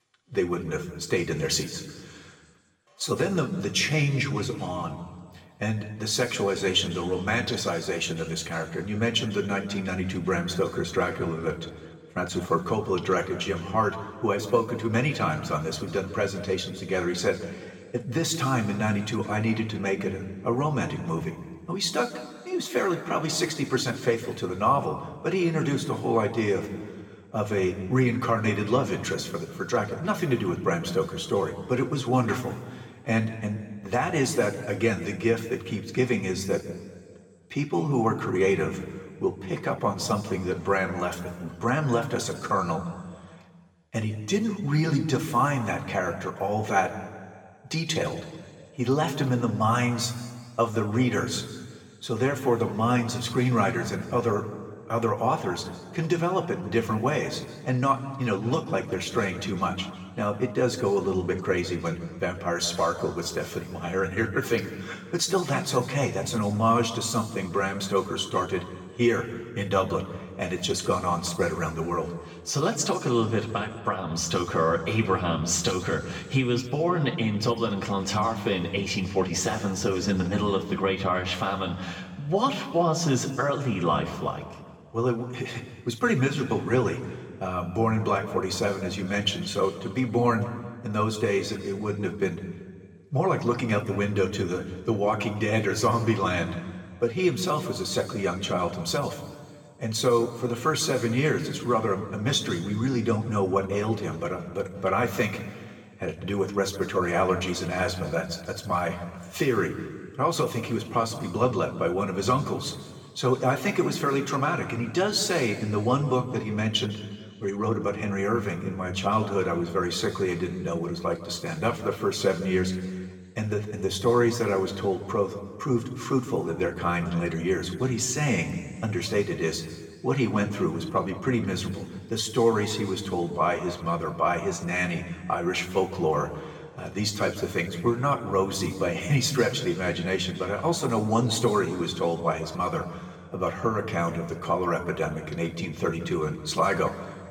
they wouldn't have stayed in their seats. So then, the the change was on, and the sexualization, the romanticization of this character. And you mentioned the nineteen ninety two Bram Stoker's Dracula that Francis Ford Coppola directed. Jim Hart, who I've spoken to many times on this, we've done presentations together. He said, at this time in ninety two, I needed to make it a, a romantic movie. And he stuck; he was fairly, probably sixty percent faithful to the novel, but he introduced a whole idea of of a reincarnated love interest for the, for Dracula. Nothing to do with Bram Stoker's story, but it was wonderful. And and that is that again the gift that keeps giving is that people who are creative will pick up on something that Bram left them. Bram left us a kernel and he didn't really define that character all that detailed. He left him in the minds of the readers. So therefore the minds of screenwriters and other other authors can develop it in different ways and not, you know, look like they're straying too much. Now it does go a little bit crazy when vampires sparkle with Stephanie Meyer and her things, but still, that's okay. That's an homage to something Bram Stoker started here in Dublin, and it's just gone on, spread around the world. So let's talk a little bit about Bram Stoker or Abraham Stoker. He was born in Dublin and Clontarf in 1847. So he was in the middle of the Great Irish Famine. What was his early life like? well, it, it was pretty miserable, really. Uh, born in black 47, as you mentioned. so to be born in those days, it wouldn't have been more like looking out the window to the, the walking dead or zombie land. but he himself was a sickly young child himself. and so for the first seven years, it's rather a, a mystery. we really don't know what ailed him. But, uh, but but i think it had to do with respiratory allergies and asthma. that's, that's my theory. But i also think he was possibly bloodlet by one of his uncles. So, I think it was fairly traumatic, and he does say in the one book that he mentioned where he wrote about Henry Irving in my childhood, I was very sickly i didn 't know what it was like to stand up for the first seven years and the, and the stories that I was told pro- proved fruitful in their kind in later years what he 's saying understated is what he went through was probably pretty miserable. The stories he was told by his mother, by his nanny, Irish folklore. Uh, these types of things were not rosy by any stretch of the imagination. But I also know one story he was told by his mother about her account of the cholera epidemic in 1832 in Sligo,